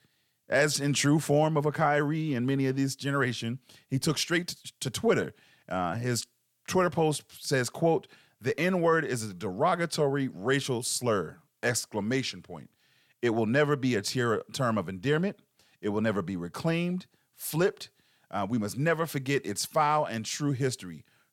as in true form of a Kyrie and many of this generation, he took straight to Twitter. Uh, his Twitter post says, quote, the n-word is a derogatory racial slur exclamation point it will never be a ter- term of endearment it will never be reclaimed flipped uh, we must never forget its foul and true history